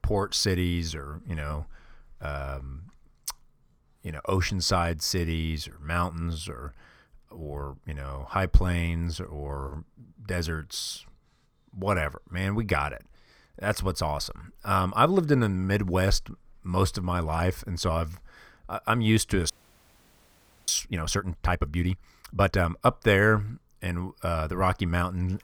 port cities or you know um, you know oceanside cities or mountains or, or you know high plains or deserts, whatever man, we got it. That's what's awesome. Um, I've lived in the Midwest most of my life, and so I've I'm used to a, you know a certain type of beauty. But um, up there in uh, the Rocky Mountain